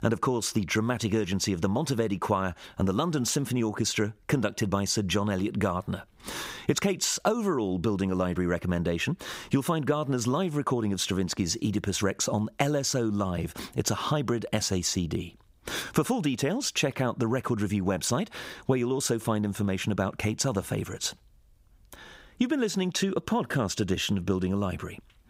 and of course the dramatic urgency of the Monteverdi Choir and the London Symphony Orchestra conducted by Sir John Elliot Gardner. It's Kate's overall building a library recommendation. You'll find Gardner's live recording of Stravinsky's Oedipus Rex on LSO Live. It's a hybrid SACD. For full details, check out the Record Review website, where you'll also find information about Kate's other favorites. You've been listening to a podcast edition of Building a Library.